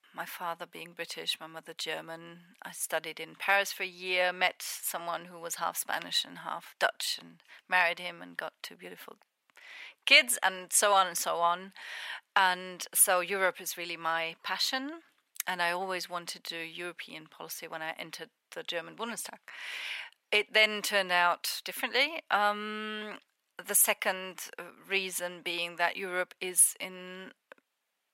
my father being British, my mother German. I studied in Paris for a year, met someone who was half Spanish and half Dutch, and married him and got two beautiful kids, and so on and so on. And so Europe is really my passion, and I always wanted to do European policy when I entered the German Bundestag. It then turned out differently. Um, the second reason being that Europe is in